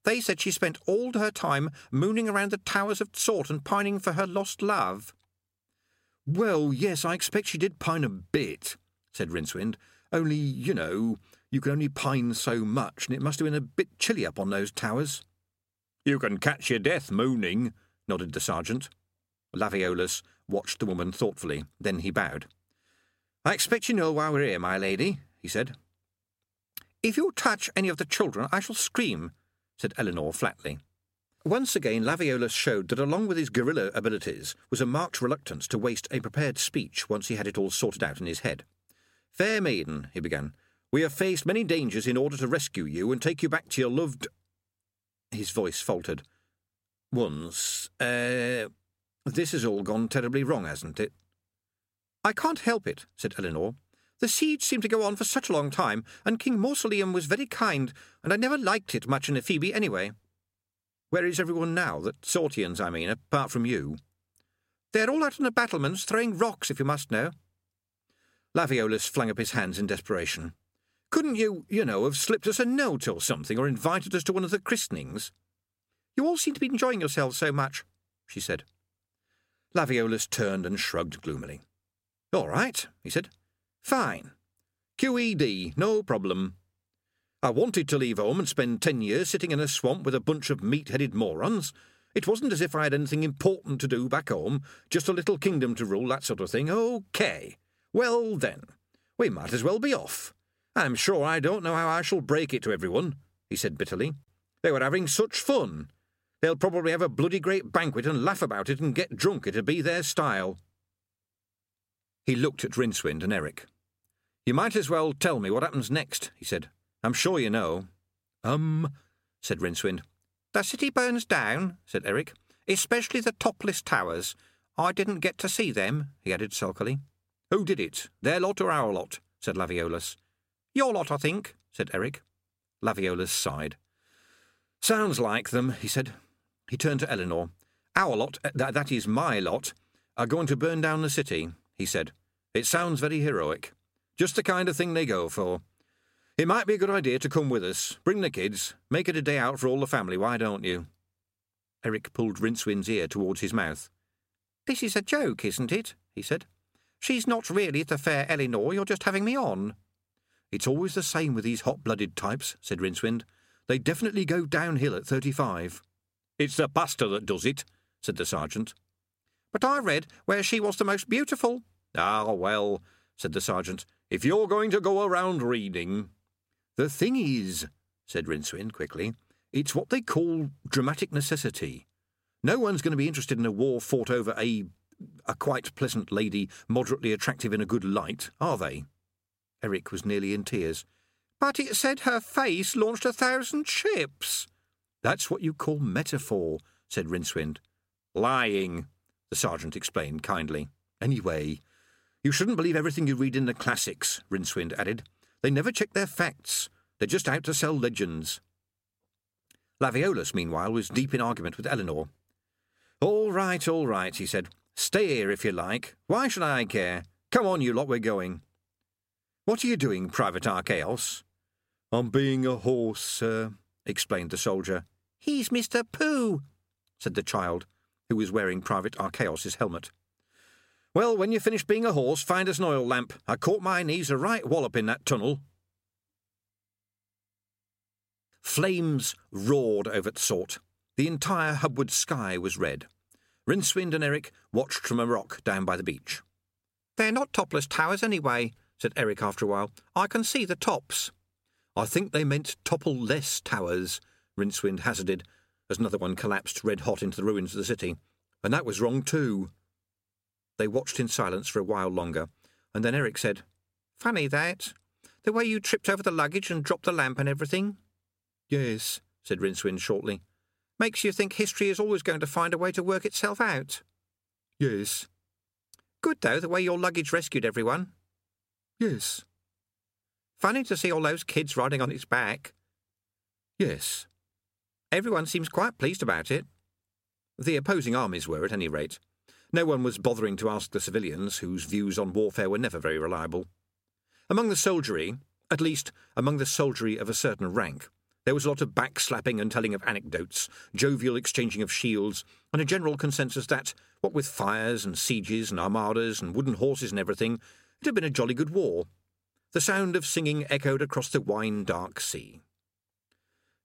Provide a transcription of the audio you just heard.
said she spent all her time mooning around the Towers of Sort and pining for her lost love.' "'Well, yes, I expect she did pine a bit,' said Rincewind. "'Only, you know, you can only pine so much, and it must have been a bit chilly up on those towers.' you can catch your death moaning nodded the sergeant laviolas watched the woman thoughtfully then he bowed i expect you know why we're here my lady he said. if you touch any of the children i shall scream said eleanor flatly once again laviolas showed that along with his guerrilla abilities was a marked reluctance to waste a prepared speech once he had it all sorted out in his head fair maiden he began we have faced many dangers in order to rescue you and take you back to your loved his voice faltered once eh uh, this has all gone terribly wrong hasn't it i can't help it said eleanor the siege seemed to go on for such a long time and king Mausoleum was very kind and i never liked it much in a phoebe anyway where is everyone now that sortians i mean apart from you they are all out on the battlements throwing rocks if you must know laviolus flung up his hands in desperation couldn't you, you know, have slipped us a note or something or invited us to one of the christenings? You all seem to be enjoying yourselves so much, she said. Laviolus turned and shrugged gloomily. All right, he said. Fine. QED, no problem. I wanted to leave home and spend ten years sitting in a swamp with a bunch of meat headed morons. It wasn't as if I had anything important to do back home, just a little kingdom to rule, that sort of thing. OK. Well, then, we might as well be off. I'm sure I don't know how I shall break it to everyone, he said bitterly. They were having such fun. They'll probably have a bloody great banquet and laugh about it and get drunk. it would be their style. He looked at Rincewind and Eric. You might as well tell me what happens next, he said. I'm sure you know. Um, said Rincewind. The city burns down, said Eric, especially the topless towers. I didn't get to see them, he added sulkily. Who did it, their lot or our lot, said Laviolus your lot i think said eric laviolas sighed sounds like them he said he turned to eleanor our lot th- that is my lot are going to burn down the city he said. it sounds very heroic just the kind of thing they go for it might be a good idea to come with us bring the kids make it a day out for all the family why don't you eric pulled Rincewind's ear towards his mouth this is a joke isn't it he said she's not really the fair eleanor you're just having me on. It's always the same with these hot-blooded types, said Rinswind. They definitely go downhill at 35. It's the pasta that does it, said the sergeant. But I read where she was the most beautiful. Ah well, said the sergeant. If you're going to go around reading, the thing is, said Rinswind quickly, it's what they call dramatic necessity. No one's going to be interested in a war fought over a a quite pleasant lady moderately attractive in a good light, are they? Eric was nearly in tears. But it said her face launched a thousand ships. That's what you call metaphor, said Rincewind. Lying, the sergeant explained kindly. Anyway. You shouldn't believe everything you read in the classics, Rincewind added. They never check their facts. They're just out to sell legends. Laviolus, meanwhile, was deep in argument with Eleanor. All right, all right, he said. Stay here if you like. Why should I care? Come on, you lot we're going. What are you doing, Private Archaos? I'm being a horse, sir, uh, explained the soldier. He's Mr. Pooh, said the child, who was wearing Private Archaos's helmet. Well, when you finish being a horse, find us an oil lamp. I caught my knees a right wallop in that tunnel. Flames roared over the sort. The entire hubward sky was red. Rinswind and Eric watched from a rock down by the beach. They're not topless towers, anyway. Said Eric after a while. I can see the tops. I think they meant topple less towers, Rincewind hazarded as another one collapsed red hot into the ruins of the city. And that was wrong too. They watched in silence for a while longer, and then Eric said, Funny that. The way you tripped over the luggage and dropped the lamp and everything. Yes, said Rincewind shortly. Makes you think history is always going to find a way to work itself out. Yes. Good though, the way your luggage rescued everyone. Yes. Funny to see all those kids riding on its back. Yes. Everyone seems quite pleased about it. The opposing armies were at any rate. No one was bothering to ask the civilians, whose views on warfare were never very reliable. Among the soldiery, at least among the soldiery of a certain rank, there was a lot of backslapping and telling of anecdotes, jovial exchanging of shields, and a general consensus that, what with fires and sieges and armadas and wooden horses and everything, it had been a jolly good war.' "'The sound of singing echoed across the wine-dark sea.